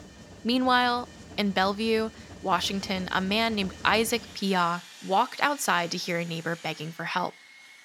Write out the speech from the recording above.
Meanwhile, in Bellevue, Washington, a man named Isaac Pia walked outside to hear a neighbor begging for help.